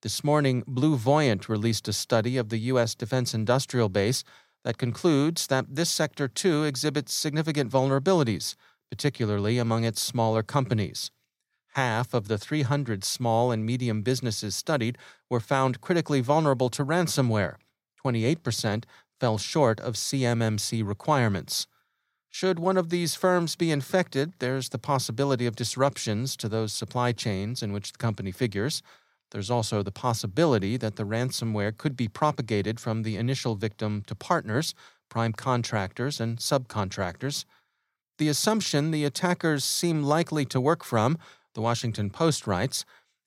This morning, Blue Voyant released a study of the U.S. defense industrial base that concludes that this sector, too, exhibits significant vulnerabilities, particularly among its smaller companies. Half of the 300 small and medium businesses studied were found critically vulnerable to ransomware, 28% fell short of CMMC requirements. Should one of these firms be infected, there's the possibility of disruptions to those supply chains in which the company figures. There's also the possibility that the ransomware could be propagated from the initial victim to partners, prime contractors, and subcontractors. The assumption the attackers seem likely to work from, The Washington Post writes,